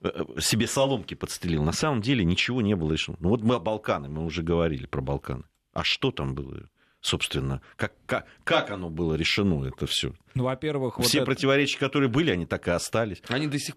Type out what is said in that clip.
себе соломки подстрелил, на самом деле ничего не было. Ну, вот мы о Балканах, мы уже говорили про Балканы. А что там было? собственно как, как, как оно было решено это все ну во первых все вот это... противоречия которые были они так и остались они до